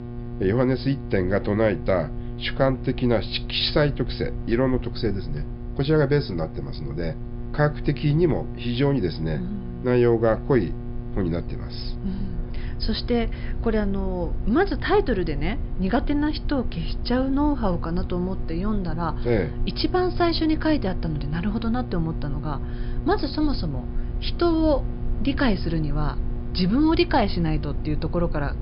、ヨハネス一点が唱えた主観的な色彩特性、色の特性ですね。こちらがベースになってますので、科学的にににも非常にです、ねうん、内容が濃い本になってます、うん、そしてこれあのまずタイトルでね苦手な人を消しちゃうノウハウかなと思って読んだら、ええ、一番最初に書いてあったのでなるほどなって思ったのがまずそもそも人を理解するには自分を理解しないとっていうところから